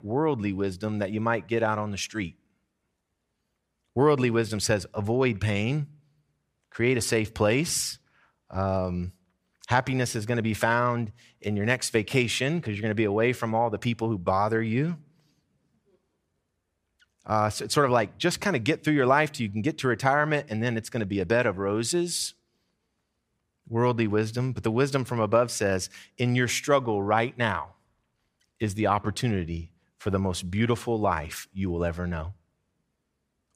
worldly wisdom that you might get out on the street. Worldly wisdom says avoid pain, create a safe place. Um, happiness is going to be found in your next vacation because you're going to be away from all the people who bother you. Uh, so it's sort of like just kind of get through your life till you can get to retirement, and then it's going to be a bed of roses. Worldly wisdom. But the wisdom from above says in your struggle right now is the opportunity for the most beautiful life you will ever know.